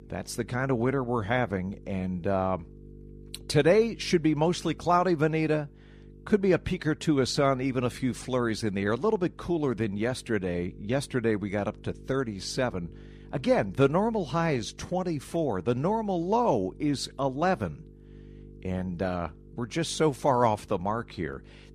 that's the kind of winter we're having. And uh, today should be mostly cloudy, Vanita. Could be a peak or two of sun, even a few flurries in the air. A little bit cooler than yesterday. Yesterday, we got up to 37. Again, the normal high is 24. The normal low is 11. And. Uh, we're just so far off the mark here.